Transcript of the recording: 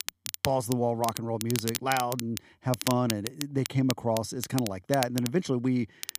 balls to the wall rock and roll music loud and have fun and it, it, they came across as kind of like that and then eventually we